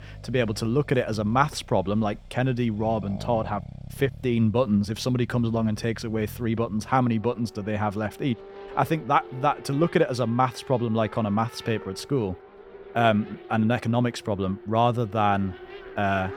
to be able to look at it as a maths problem, like Kennedy, Rob, and Todd have 15 buttons. If somebody comes along and takes away three buttons, how many buttons do they have left each? I think that that to look at it as a maths problem like on a maths paper at school um, and an economics problem rather than uh,